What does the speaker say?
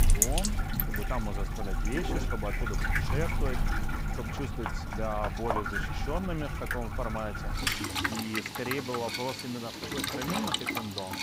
дом, чтобы там уже оставлять вещи, чтобы оттуда путешествовать, чтобы чувствовать себя более защищенными в таком формате. И скорее был вопрос именно, в какой стране мы хотим дом.